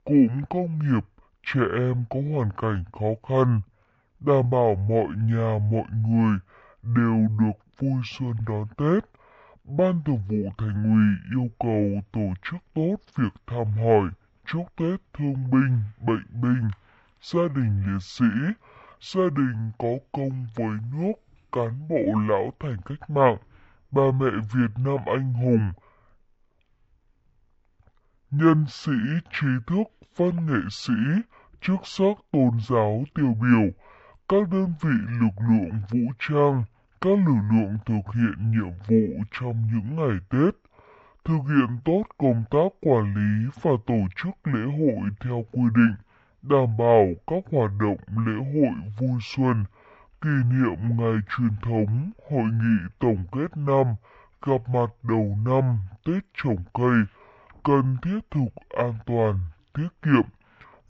cụm công nghiệp trẻ em có hoàn cảnh khó khăn đảm bảo mọi nhà mọi người đều được vui xuân đón tết ban thường vụ thành ủy yêu cầu tổ chức tốt việc thăm hỏi chúc tết thương binh bệnh binh gia đình liệt sĩ gia đình có công với nước cán bộ lão thành cách mạng bà mẹ việt nam anh hùng nhân sĩ trí thức văn nghệ sĩ chức sắc tôn giáo tiêu biểu các đơn vị lực lượng vũ trang các lực lượng thực hiện nhiệm vụ trong những ngày tết thực hiện tốt công tác quản lý và tổ chức lễ hội theo quy định đảm bảo các hoạt động lễ hội vui xuân kỷ niệm ngày truyền thống hội nghị tổng kết năm gặp mặt đầu năm tết trồng cây cần thiết thực an toàn tiết kiệm